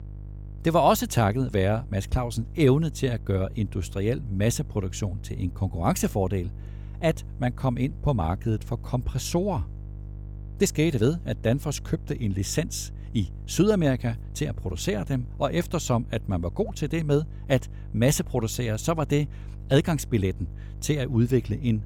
Det var også takket være Mads Clausen evne til at gøre industriel masseproduktion til en konkurrencefordel, at man kom ind på markedet for kompressorer, det skete ved, at Danfors købte en licens i Sydamerika til at producere dem, og eftersom at man var god til det med at masseproducere, så var det adgangsbilletten til at udvikle en